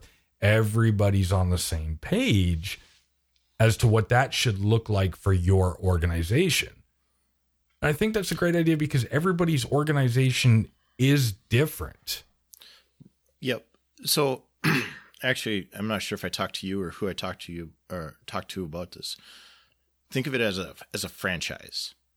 everybody's on the same page as to what that should look like for your organization. I think that's a great idea because everybody's organization is different. Yep. So, actually, I'm not sure if I talked to you or who I talked to you or talked to about this. Think of it as a, as a franchise.